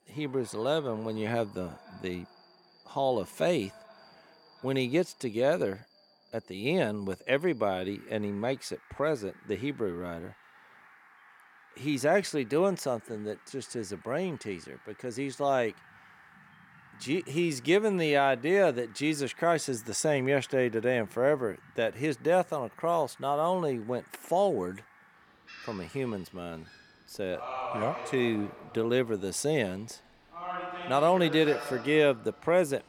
Hebrews eleven, when you have the the hall of faith, when he gets together at the end with everybody and he makes it present the Hebrew writer he's actually doing something that just is a brain teaser because he's like he's given the idea that jesus christ is the same yesterday today and forever that his death on a cross not only went forward from a human's mindset yeah. to deliver the sins not only did it forgive the present